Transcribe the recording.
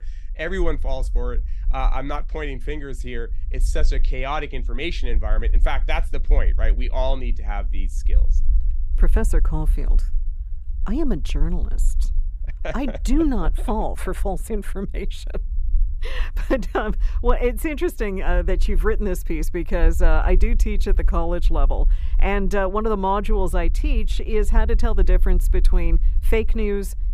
everyone falls for it. Uh, I'm not pointing fingers here. It's such a chaotic information environment. In fact, that's the point, right? We all need to have these skills. Professor Caulfield, I am a journalist. I do not fall for false information. but, uh, well, it's interesting uh, that you've written this piece because uh, I do teach at the college level. And uh, one of the modules I teach is how to tell the difference between fake news